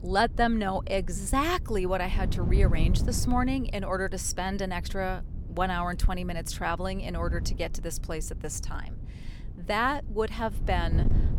let them know exactly what I had to rearrange this morning in order to spend an extra one hour and 20 minutes traveling in order to get to this place at this time. That would have been